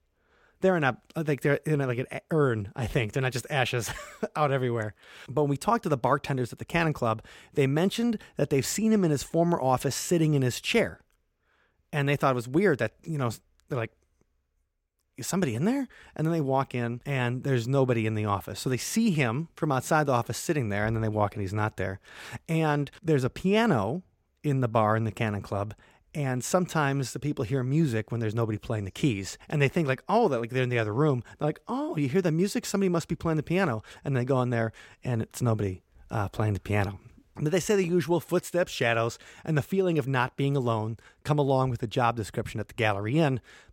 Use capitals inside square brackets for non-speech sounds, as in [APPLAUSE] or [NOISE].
They're in, a, they're in a like an urn i think they're not just ashes [LAUGHS] out everywhere but when we talked to the bartenders at the cannon club they mentioned that they've seen him in his former office sitting in his chair and they thought it was weird that you know they're like is somebody in there and then they walk in and there's nobody in the office so they see him from outside the office sitting there and then they walk and he's not there and there's a piano in the bar in the cannon club and sometimes the people hear music when there's nobody playing the keys and they think like oh that like they're in the other room they're like oh you hear that music somebody must be playing the piano and they go in there and it's nobody uh, playing the piano but they say the usual footsteps shadows and the feeling of not being alone come along with the job description at the gallery inn